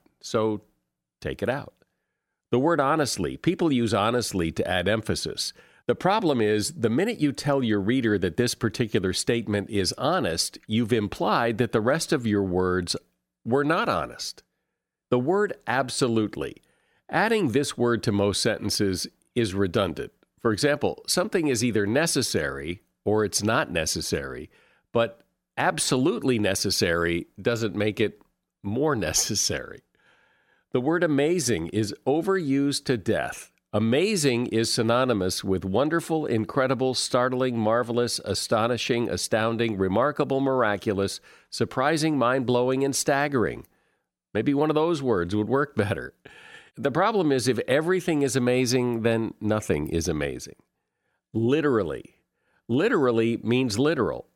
so take it out. The word honestly. People use honestly to add emphasis. The problem is, the minute you tell your reader that this particular statement is honest, you've implied that the rest of your words were not honest. The word absolutely. Adding this word to most sentences. Is redundant. For example, something is either necessary or it's not necessary, but absolutely necessary doesn't make it more necessary. The word amazing is overused to death. Amazing is synonymous with wonderful, incredible, startling, marvelous, astonishing, astounding, remarkable, miraculous, surprising, mind blowing, and staggering. Maybe one of those words would work better. The problem is if everything is amazing then nothing is amazing. Literally. Literally means literal,